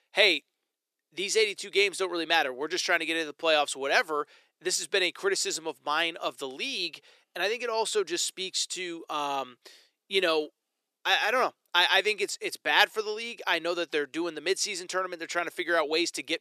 hey these 82 games don't really matter we're just trying to get into the playoffs whatever this has been a criticism of mine of the league and i think it also just speaks to um, you know I, I don't know. I, I think it's it's bad for the league. I know that they're doing the midseason tournament. They're trying to figure out ways to get